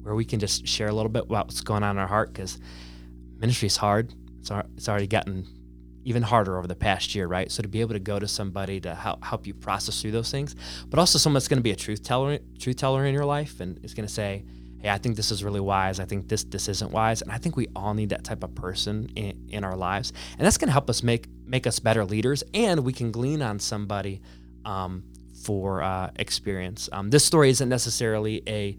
where we can just share a little bit about what's going on in our heart, because ministry is hard. It's, it's already gotten. Even harder over the past year, right? So to be able to go to somebody to help help you process through those things, but also someone that's going to be a truth teller, truth teller in your life, and is going to say, "Hey, I think this is really wise. I think this this isn't wise." And I think we all need that type of person in, in our lives, and that's going to help us make make us better leaders. And we can glean on somebody um, for uh, experience. Um, this story isn't necessarily a